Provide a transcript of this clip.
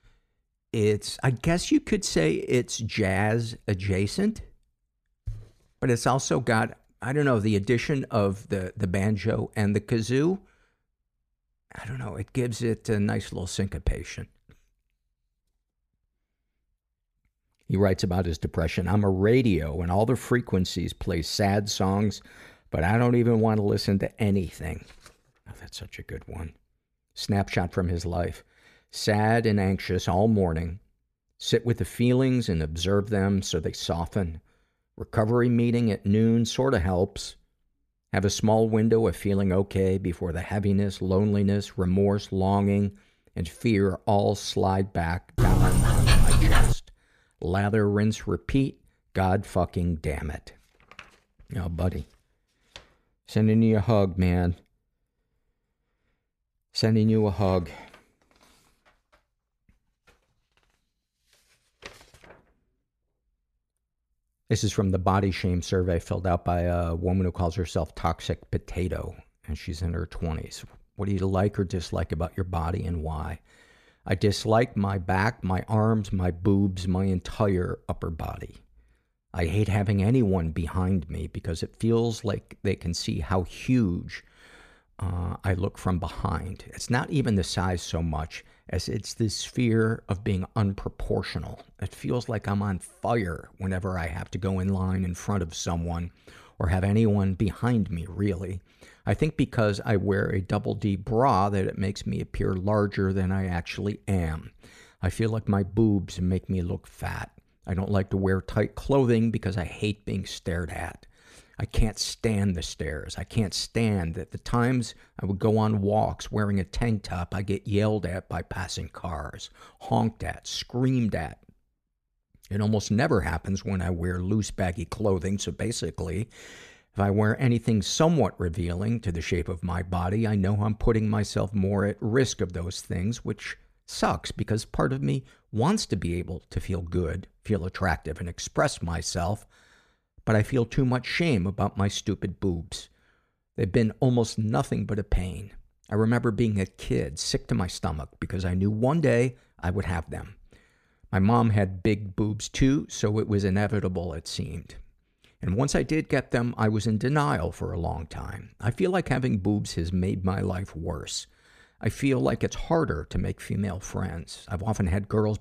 it's i guess you could say it's jazz adjacent but it's also got i don't know the addition of the, the banjo and the kazoo I don't know. It gives it a nice little syncopation. He writes about his depression. I'm a radio and all the frequencies play sad songs, but I don't even want to listen to anything. Oh, that's such a good one. Snapshot from his life. Sad and anxious all morning. Sit with the feelings and observe them so they soften. Recovery meeting at noon sort of helps. Have a small window of feeling okay before the heaviness, loneliness, remorse, longing, and fear all slide back down onto my chest. Lather, rinse, repeat, God fucking damn it. Oh, buddy. Sending you a hug, man. Sending you a hug. This is from the body shame survey filled out by a woman who calls herself Toxic Potato and she's in her 20s. What do you like or dislike about your body and why? I dislike my back, my arms, my boobs, my entire upper body. I hate having anyone behind me because it feels like they can see how huge uh, I look from behind. It's not even the size so much. As it's this fear of being unproportional. It feels like I'm on fire whenever I have to go in line in front of someone or have anyone behind me, really. I think because I wear a double D bra that it makes me appear larger than I actually am. I feel like my boobs make me look fat. I don't like to wear tight clothing because I hate being stared at. I can't stand the stairs. I can't stand that the times I would go on walks wearing a tank top, I get yelled at by passing cars, honked at, screamed at. It almost never happens when I wear loose, baggy clothing. So basically, if I wear anything somewhat revealing to the shape of my body, I know I'm putting myself more at risk of those things, which sucks because part of me wants to be able to feel good, feel attractive, and express myself. But I feel too much shame about my stupid boobs. They've been almost nothing but a pain. I remember being a kid, sick to my stomach because I knew one day I would have them. My mom had big boobs too, so it was inevitable, it seemed. And once I did get them, I was in denial for a long time. I feel like having boobs has made my life worse. I feel like it's harder to make female friends. I've often had girls